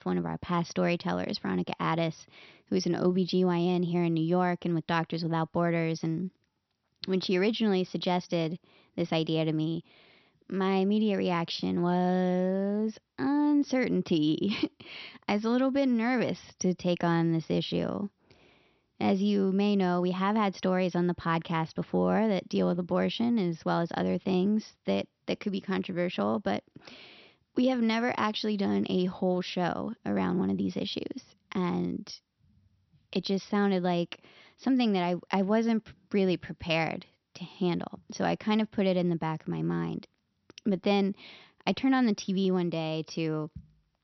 one of our past storytellers, Veronica Addis, who is an OBGYN here in New York and with Doctors Without Borders. And when she originally suggested this idea to me, my immediate reaction was uncertainty. I was a little bit nervous to take on this issue. As you may know, we have had stories on the podcast before that deal with abortion as well as other things that, that could be controversial, but we have never actually done a whole show around one of these issues. And it just sounded like something that I, I wasn't really prepared to handle. So I kind of put it in the back of my mind. But then I turned on the TV one day to